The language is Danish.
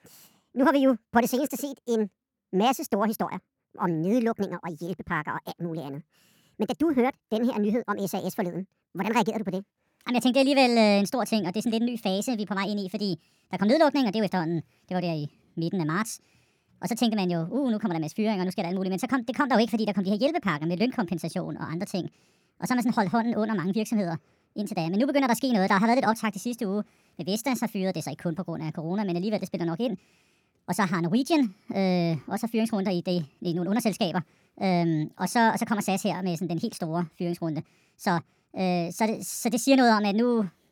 Nu har vi jo på det seneste set en masse store historier om nedlukninger og hjælpepakker og alt muligt andet. Men da du hørte den her nyhed om SAS forleden, Hvordan reagerer du på det? Jamen, jeg tænkte, det er alligevel øh, en stor ting, og det er sådan lidt en ny fase, vi er på vej ind i, fordi der kom nedlukning, og det er jo efterhånden, det var jo der i midten af marts. Og så tænkte man jo, uh, nu kommer der med masse fyringer, og nu sker der alt muligt. Men så kom, det kom der jo ikke, fordi der kom de her hjælpepakker med lønkompensation og andre ting. Og så har man sådan holdt hånden under mange virksomheder indtil da. Men nu begynder der at ske noget. Der har været lidt optakt de sidste uge. Med Vestas har fyret det så ikke kun på grund af corona, men alligevel, det spiller nok ind. Og så har Norwegian øh, også har fyringsrunder i, det, i nogle underselskaber. Øh, og, så, og så kommer SAS her med sådan den helt store fyringsrunde. Så, øh, så, det, så det siger noget om, at nu,